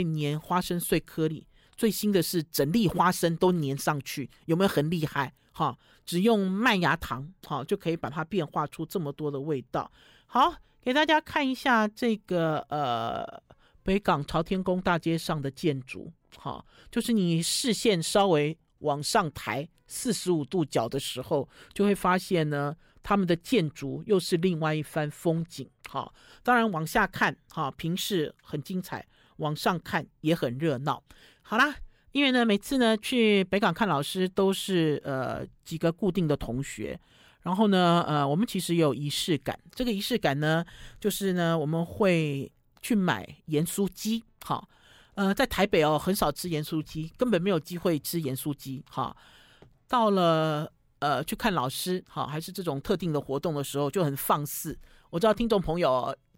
粘花生碎颗粒。最新的是整粒花生都粘上去，有没有很厉害？哈，只用麦芽糖，哈就可以把它变化出这么多的味道。好，给大家看一下这个呃，北港朝天宫大街上的建筑，哈，就是你视线稍微往上抬四十五度角的时候，就会发现呢，他们的建筑又是另外一番风景。哈。当然往下看，哈，平视很精彩。往上看也很热闹。好啦，因为呢，每次呢去北港看老师都是呃几个固定的同学，然后呢呃我们其实有仪式感，这个仪式感呢就是呢我们会去买盐酥鸡，哈呃在台北哦很少吃盐酥鸡，根本没有机会吃盐酥鸡哈。到了呃去看老师哈还是这种特定的活动的时候就很放肆，我知道听众朋友。